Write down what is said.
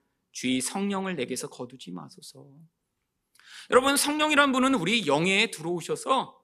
주의 성령을 내게서 거두지 마소서. 여러분 성령이란 분은 우리 영에 들어오셔서